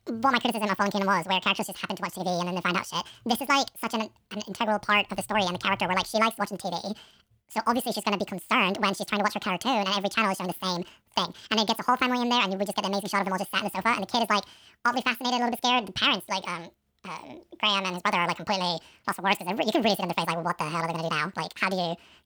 what my criticism of Fallen Kingdom was, where characters just happen to watch TV and then they find out shit. This is like such an an integral part of the story and the character where like she likes watching the TV. So obviously she's gonna be concerned when she's trying to watch her cartoon and every channel is showing the same thing, and it gets a whole family in there, and we just get the amazing shot of them all just sat in the sofa, and the kid is like oddly fascinated, a little bit scared. The parents, like um, uh, Graham and his brother, are like completely lost for words because re- you can really see it on their face, like well, what the hell are they gonna do now? Like how do you